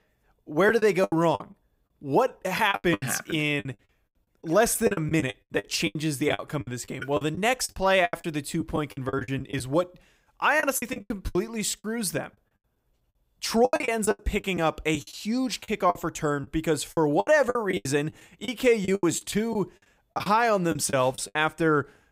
where do they go wrong? What happens, what happens? in. Less than a minute that changes the outcome of this game. Well, the next play after the two point conversion is what I honestly think completely screws them. Troy ends up picking up a huge kickoff return because, for whatever reason, EKU was too high on themselves after